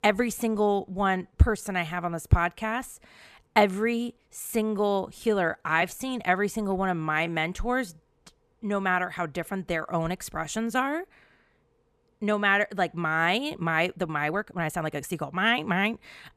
Every single one person I have on this podcast, every single healer I've seen, every single one of my mentors no matter how different their own expressions are, no matter like my my the my work when I sound like a seagull mine mine